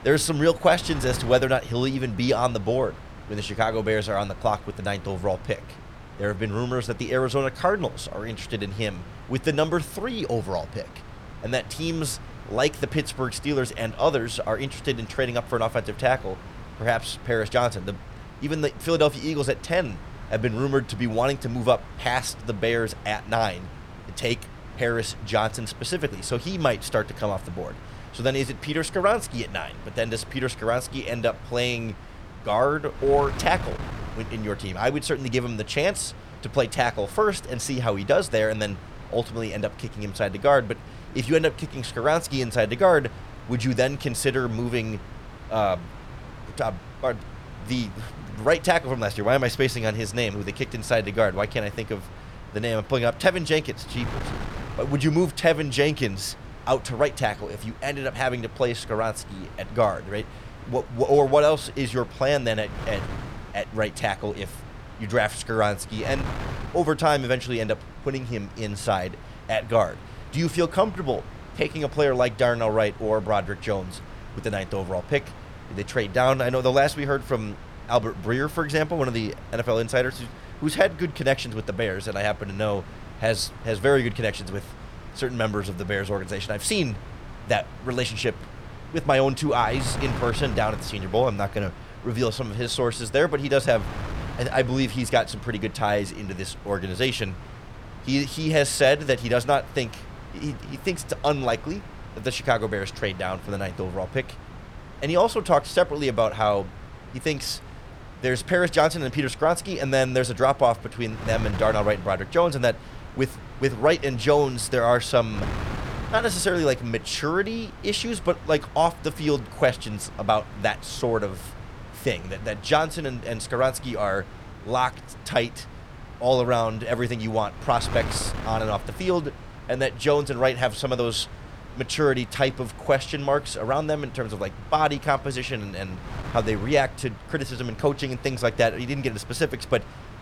there's some real questions as to whether or not he'll even be on the board. I mean, the Chicago Bears are on the clock with the ninth overall pick. There have been rumors that the Arizona Cardinals are interested in him with the number three overall pick, and that teams like the Pittsburgh Steelers and others are interested in trading up for an offensive tackle, perhaps Paris Johnson. The even the Philadelphia Eagles at 10 have been rumored to be wanting to move up past the Bears at nine to take Paris Johnson specifically. So he might start to come off the board. So then is it Peter Skaransky at nine? But then does Peter Skaronsky end up playing? guard or tackle in your team i would certainly give him the chance to play tackle first and see how he does there and then ultimately end up kicking him side the guard but if you end up kicking Skoransky inside the guard would you then consider moving uh, the right tackle from last year why am i spacing on his name who they kicked inside the guard why can't i think of the name i'm pulling up tevin jenkins jeepers would you move tevin jenkins out to right tackle if you ended up having to play skransky at guard right what or what else is your plan then at at, at right tackle if you draft Skuronsky and over time eventually end up putting him inside at guard? Do you feel comfortable taking a player like Darnell Wright or Broderick Jones with the ninth overall pick? Do they trade down? I know the last we heard from Albert Breer, for example, one of the NFL insiders who's who's had good connections with the Bears, and I happen to know has has very good connections with certain members of the Bears organization. I've seen that relationship. With my own two eyes in person down at the Senior Bowl. I'm not gonna reveal some of his sources there, but he does have I believe he's got some pretty good ties into this organization. He he has said that he does not think he he thinks it's unlikely that the Chicago Bears trade down for the ninth overall pick. And he also talked separately about how he thinks there's Paris Johnson and Peter Skronsky, and then there's a drop-off between them and Darnell Wright and Broderick Jones, and that with with Wright and Jones, there are some not necessarily like maturity issues, but like off the field questions about that sort of thing. That that Johnson and, and Skaronski are locked tight, all around everything you want. Prospects on and off the field, and that Jones and Wright have some of those maturity type of question marks around them in terms of like body composition and, and how they react to criticism and coaching and things like that. You didn't get into specifics, but.